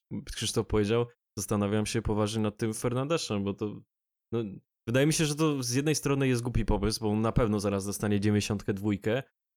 Krzysztof powiedział, zastanawiam się poważnie nad tym Fernandeszem, bo to. No... Wydaje mi się, że to z jednej strony jest głupi pomysł, bo na pewno zaraz dostanie 92. dwójkę,